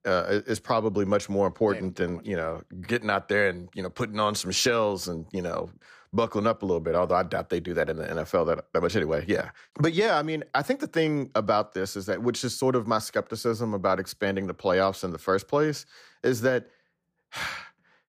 Uh, is probably much more important than, you know, getting out there and, you know, putting on some shells and, you know, buckling up a little bit. Although I doubt they do that in the NFL that, that much anyway, yeah. But yeah, I mean, I think the thing about this is that which is sort of my skepticism about expanding the playoffs in the first place is that